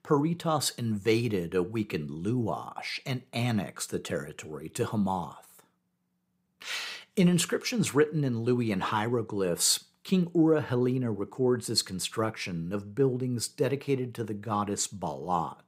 Peritas invaded a weakened Luwash and annexed the territory to Hamath. In inscriptions written in Luwian hieroglyphs, King ura Helena records his construction of buildings dedicated to the goddess